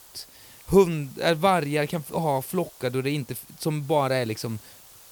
Vargar kan ha flockar då det inte som bara är liksom